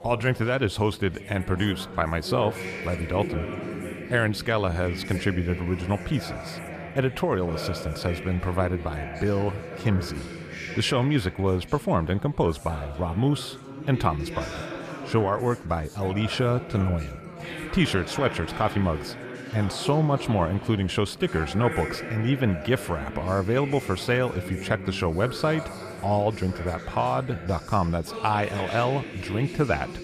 All drink to that is hosted and produced by myself, Levy Dalton. Aaron Scala has contributed original pieces. Editorial assistance has been provided by Bill Kimsey. The show music was performed and composed by Rob Moose and Thomas Bartlett. Show artwork by Alicia Tenoyan. T-shirts, sweatshirts, coffee mugs, and so much more, including show stickers, notebooks, and even gift wrap, are available for sale if you check the show website. All drink to that pod.com. That's I L L drink to that